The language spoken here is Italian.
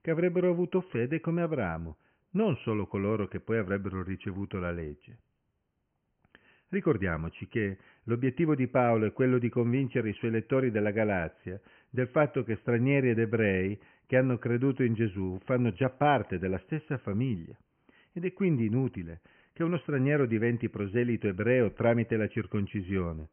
che avrebbero avuto fede come Abramo non solo coloro che poi avrebbero ricevuto la legge. Ricordiamoci che l'obiettivo di Paolo è quello di convincere i suoi lettori della Galazia del fatto che stranieri ed ebrei che hanno creduto in Gesù fanno già parte della stessa famiglia. Ed è quindi inutile che uno straniero diventi proselito ebreo tramite la circoncisione.